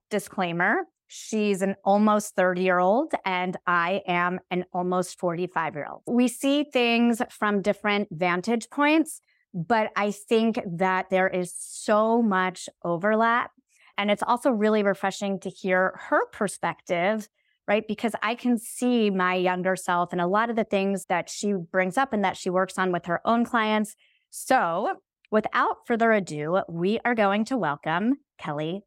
disclaimer. She's an almost 30 year old and I am an almost 45 year old. We see things from different vantage points, but I think that there is so much overlap. And it's also really refreshing to hear her perspective, right? Because I can see my younger self and a lot of the things that she brings up and that she works on with her own clients. So without further ado, we are going to welcome Kelly